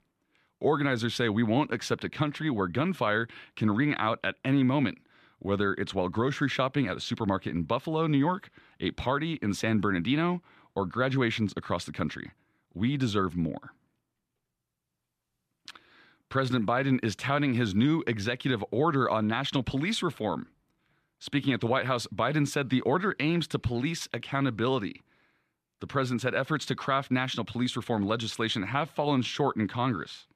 Organizers say we won't accept a country where gunfire can ring out at any moment, whether it's while grocery shopping at a supermarket in Buffalo, New York, a party in San Bernardino, or graduations across the country. We deserve more. President Biden is touting his new executive order on national police reform. Speaking at the White House, Biden said the order aims to police accountability. The president said efforts to craft national police reform legislation have fallen short in Congress.